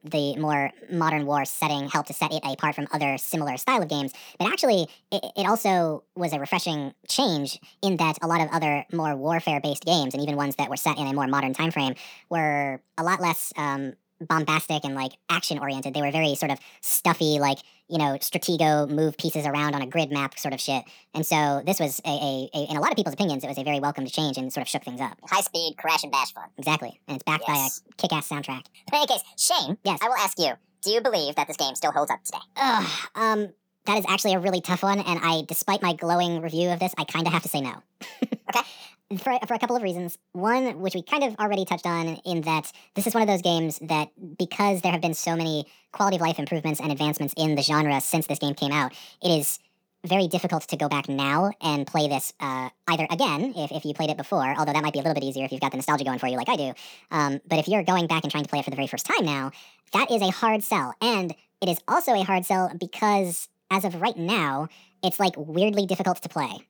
the more modern war setting help to set it apart from other similar style of games, but actually it it also was a refreshing change in that, a lot of other more warfare based games, and even ones that were set in a more modern time frame, were a lot less um, bombastic and like action oriented. They were very sort of stuffy, like, you know, Stratego move pieces around on a grid map sort of shit. And so this was, a, a, a in a lot of people's opinions, it was a very welcomed change and sort of shook things up. High speed crash and bash fun. Exactly. And it's backed yes. by a kick-ass soundtrack. But in any case, Shane. Yes. I will ask you, do you believe that this game still holds up today? Oh, um, that is actually a really tough one. And I, despite my glowing review of this, I kind of have to say no. okay. For, for a couple of reasons. One which we kind of already touched on in that this is one of those games that because there have been so many quality of life improvements and advancements in the genre since this game came out, it is very difficult to go back now and play this uh, either again if if you played it before. Although that might be a little bit easier if you've got the nostalgia going for you, like I do. Um, but if you're going back and trying to play it for the very first time now that is a hard sell and it is also a hard sell because as of right now it's like weirdly difficult to play